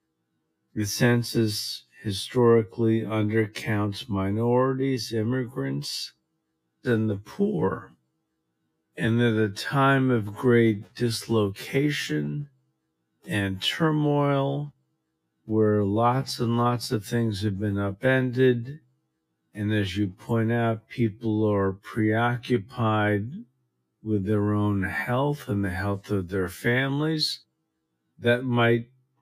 The census historically undercounts minorities, immigrants, and the poor. And at a time of great dislocation and turmoil, where lots and lots of things have been upended, and as you point out people are preoccupied with their own health and the health of their families that might